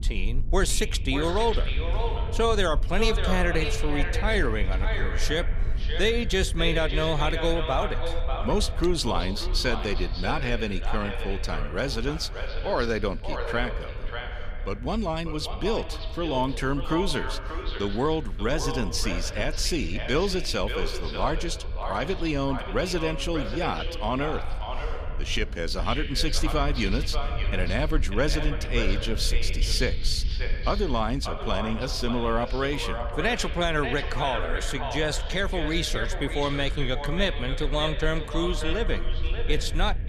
were 60 or older. So, there are plenty of candidates for retiring on a cruise ship. They just may not know how to go about it. Most cruise lines said they did not have any current full time residents or they don't keep track of them. But one line was built for long term cruisers. The World Residencies at Sea bills itself as the largest privately owned residential yacht on Earth. The ship has 165 units and an average resident age of 66. Other lines are planning a similar operation. Financial planner Rick Haller suggests careful research before making a commitment to long-term cruise living. It's not